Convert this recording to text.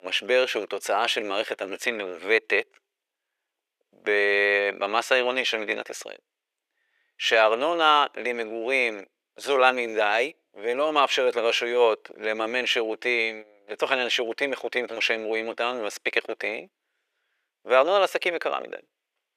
משבר שהוא תוצאה של מערכת המלצים מעוותת במס העירוני של מדינת ישראל. שארנונה למגורים זולה מדי, ולא מאפשרת לרשויות לממן שירותים. לצורך העניין שירותים איכותיים כמו שהם רואים אותנו, מספיק איכותיים, והארדונה לעסקים יקרה מדי.